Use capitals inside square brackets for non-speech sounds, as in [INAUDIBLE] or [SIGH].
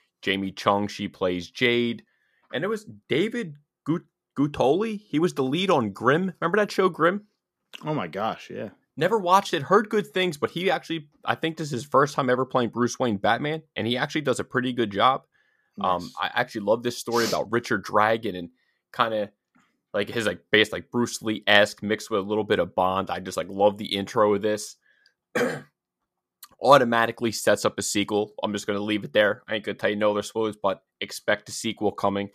Jamie Chung, she plays Jade. And it was David Guttoli. He was the lead on Grim. Remember that show, Grim? Oh my gosh, yeah. Never watched it, heard good things, but he actually—I think this is his first time ever playing Bruce Wayne, Batman, and he actually does a pretty good job. Nice. um I actually love this story about Richard Dragon and kind of like his like base, like Bruce Lee esque, mixed with a little bit of Bond. I just like love the intro of this. [CLEARS THROAT] Automatically sets up a sequel. I'm just going to leave it there. I ain't going to tell you no other spoilers, but expect a sequel coming.